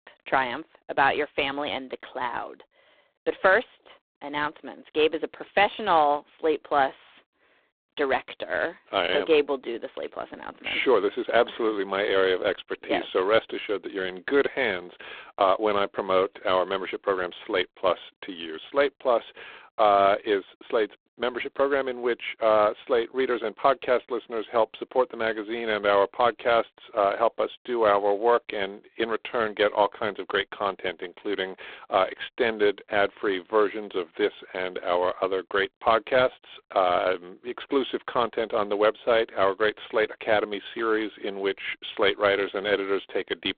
triumph, about your family and the cloud. But first, announcements. Gabe is a professional Slate Plus director. I so am. Gabe will do the Slate Plus announcements. Sure. This is absolutely my area of expertise. Yes. So rest assured that you're in good hands uh, when I promote our membership program, Slate Plus, to you. Slate Plus uh, is Slate's. Membership program in which uh, Slate readers and podcast listeners help support the magazine and our podcasts, uh, help us do our work, and in return, get all kinds of great content, including uh, extended ad free versions of this and our other great podcasts, um, exclusive content on the website, our great Slate Academy series, in which Slate writers and editors take a